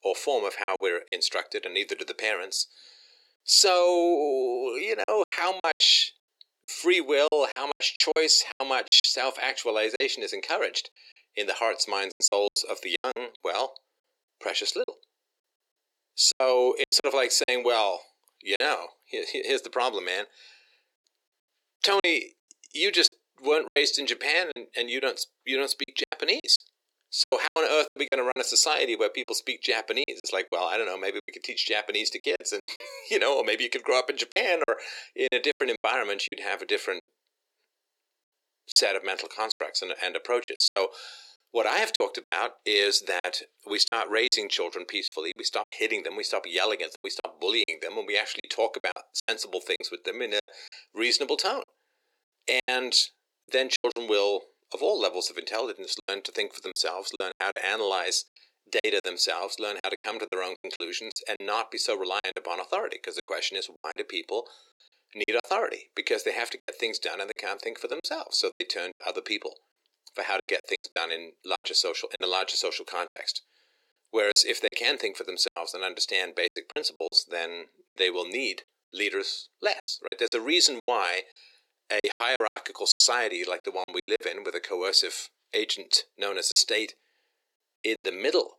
or form of how we're instructed, and neither do the parents. So, you know, how much free will, how much choice, how much self actualization is encouraged in the hearts, minds, and souls of the young? Well, precious little. So it's sort of like saying, well, you know, here, here's the problem, man. Tony, you just weren't raised in Japan and, and you don't you don't speak Japanese. So how on earth are we going to run a society where people speak Japanese? It's like, well, I don't know, maybe we could teach Japanese to kids and, you know, or maybe you could grow up in Japan or in a different environment, you'd have a different set of mental constructs and and approaches. So what I have talked about is that we start raising children peacefully, we stop hitting them, we stop yelling at them, we stop bullying them, and we actually talk about sensible things with them in a reasonable tone. And then children will, of all levels of intelligence, learn to think for themselves, learn how to analyze data themselves, learn how to come to their own conclusions and not be so reliant upon authority. Because the question is why do people need authority? Because they have to get things done and they can't think for themselves. So they turn to other people. For how to get things done in larger social in a larger social context, whereas if they can think for themselves and understand basic principles, then they will need leaders less right there's a reason why a hierarchical society like the one we live in with a coercive agent known as a state in the middle